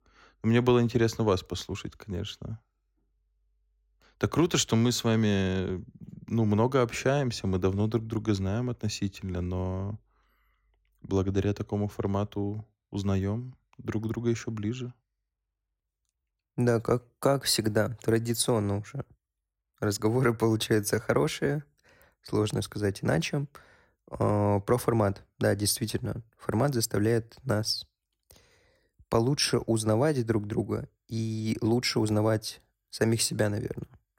Но мне было интересно вас послушать, конечно. Так круто, что мы с вами, ну, много общаемся. Мы давно друг друга знаем относительно, но благодаря такому формату узнаем друг друга еще ближе. Да, как, как всегда, традиционно уже. Разговоры получаются хорошие, сложно сказать иначе. Про формат, да, действительно, формат заставляет нас получше узнавать друг друга и лучше узнавать самих себя, наверное.